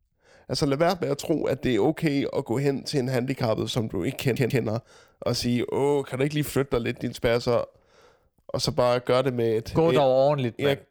Altså lad være med at tro, at det er okay at gå hen til en handicappet, som du ikke kender, og sige, åh, kan du ikke lige flytte dig lidt, din spæser?" og så bare gøre det med et... Gå